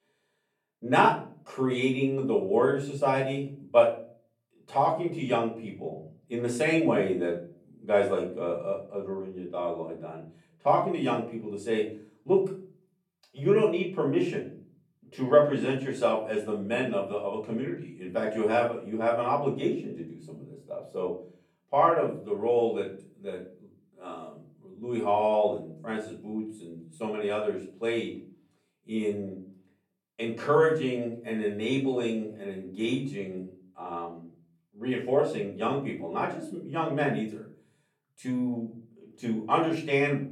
not creating the warrior society, but talking to young people in the same way that guys like, uh, uh, had done talking to young people to say, look, you don't need permission to represent yourself as the men of the, of a community. In fact, you have, you have an obligation to do some of this stuff. So part of the role that, that, um, Louis Hall and Francis boots and so many others played, in encouraging and enabling and engaging, um, reinforcing young people—not just young men either—to to understand